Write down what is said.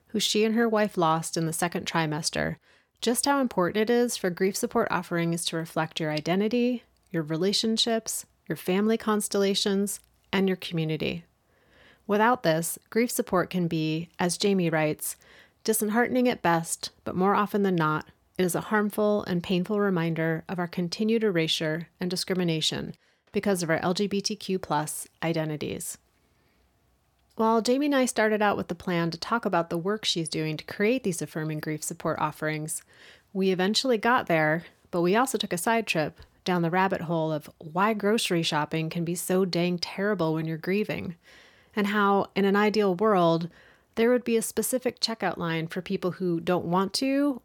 who she and her wife lost in the second trimester. Just how important it is for grief support offerings to reflect your identity, your relationships, your family constellations, and your community. Without this, grief support can be, as Jamie writes, disheartening at best, but more often than not, it is a harmful and painful reminder of our continued erasure and discrimination because of our LGBTQ identities. While well, Jamie and I started out with the plan to talk about the work she's doing to create these affirming grief support offerings, we eventually got there, but we also took a side trip down the rabbit hole of why grocery shopping can be so dang terrible when you're grieving, and how, in an ideal world, there would be a specific checkout line for people who don't want to